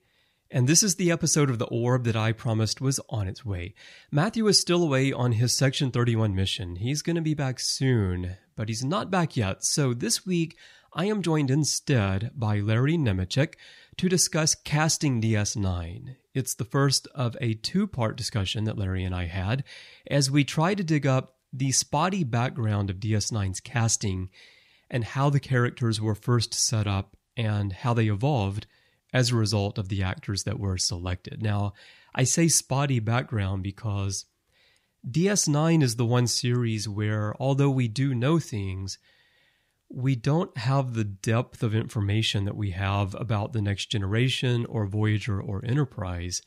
and this is the episode of the orb that i promised was on its way matthew is still away on his section 31 mission he's gonna be back soon but he's not back yet so this week I am joined instead by Larry Nemichek to discuss casting DS9. It's the first of a two part discussion that Larry and I had as we try to dig up the spotty background of DS9's casting and how the characters were first set up and how they evolved as a result of the actors that were selected. Now, I say spotty background because DS9 is the one series where, although we do know things, we don't have the depth of information that we have about the next generation or Voyager or Enterprise